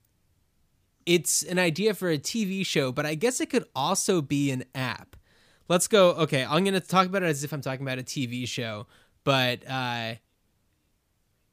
It's an idea for a TV show, but I guess it could also be an app. Let's go. Okay, I'm going to talk about it as if I'm talking about a TV show, but uh,